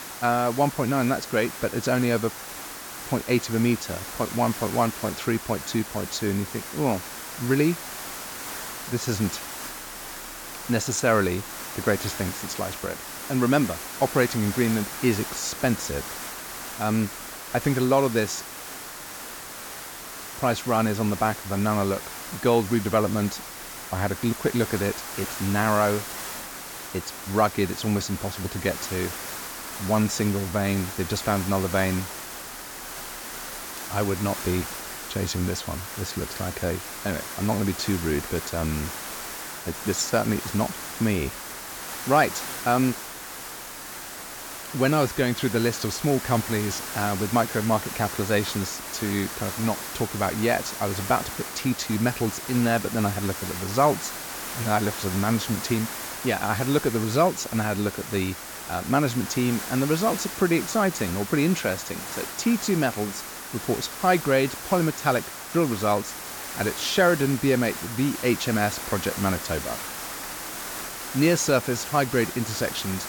Uh, 1.9. That's great, but it's only over 0.8 of a meter. 0.1, Point one, point one, point three, point two, point 0.2, two. And you think, oh, really? This isn't necessarily the greatest thing since sliced bread. And remember, operating in Greenland is expensive. Um, I think a lot of this price run is on the back of the Nana look. Gold redevelopment. I had a quick look at it. It's narrow. It's rugged. It's almost impossible to get to. One single vein. They've just found another vein. I would not be chasing this one. This looks like a anyway. I'm not going to be too rude, but um, it's, this certainly is not for me. Right. Um. When I was going through the list of small companies uh, with micro market capitalizations to kind of not talk about yet, I was about to put T2 Metals in there, but then I had a look at the results, and then I looked at the management team. Yeah, I had a look at the results, and I had a look at the. Uh, management team, and the results are pretty exciting or pretty interesting. So, T2 Metals reports high grade polymetallic drill results at its Sheridan VHMS project, Manitoba. Near surface high grade intersections,